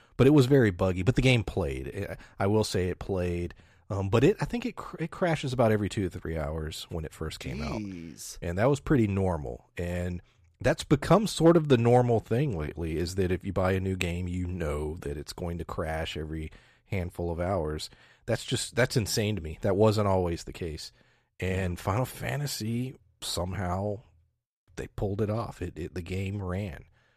but it was very buggy. But the game played. I will say it played. Um, but it. I think it cr- it crashes about every two to three hours when it first came Jeez. out. And that was pretty normal. And that's become sort of the normal thing lately is that if you buy a new game you know that it's going to crash every handful of hours that's just that's insane to me that wasn't always the case and final fantasy somehow they pulled it off it, it the game ran